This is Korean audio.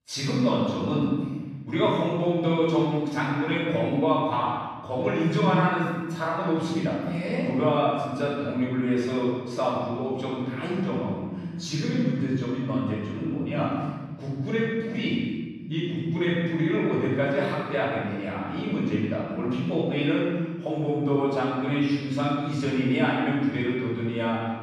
지금 논점은 네. 우리가 홍범도 정, 장군의 공과 과 공을 인정하라는 사람은 없습니다 예. 그가 진짜 독립을 위해서 싸운 국어 그 업적은 다 인정하거든요 음. 지금의 문제점인 논쟁점은 뭐냐 네. 국군의 뿌리 이 국군의 뿌리를 어디까지 학대하겠느냐 이 문제입니다. 음. 올핏보그에는 홍범도 장군의 흉상 이전이니 아니면 그대로